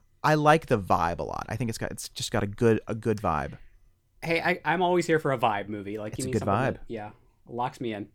I like the vibe a lot. I think it's got it's just got a good a good vibe. Hey, I am always here for a vibe movie. Like it's you a mean good vibe. Would, yeah locks me in um